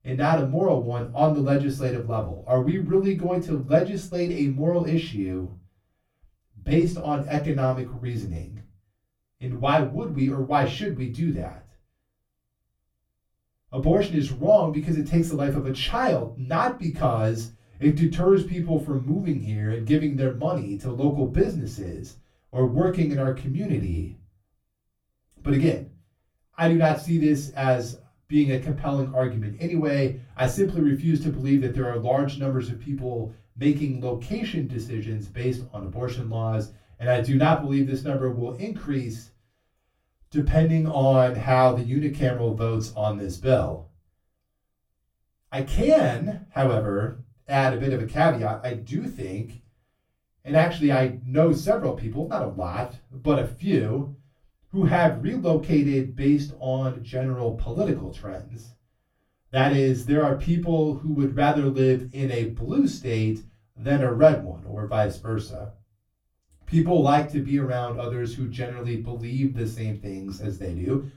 and not a moral one on the legislative level? Are we really going to legislate a moral issue based on economic reasoning? And why would we or why should we do that? Abortion is wrong because it takes the life of a child, not because it deters people from moving here and giving their money to local businesses or working in our community. But again, I do not see this as being a compelling argument anyway. I simply refuse to believe that there are large numbers of people making location decisions based on abortion laws. And I do not believe this number will increase. Depending on how the unicameral votes on this bill, I can, however, add a bit of a caveat. I do think, and actually, I know several people, not a lot, but a few, who have relocated based on general political trends. That is, there are people who would rather live in a blue state than a red one, or vice versa. People like to be around others who generally believe the same things as they do.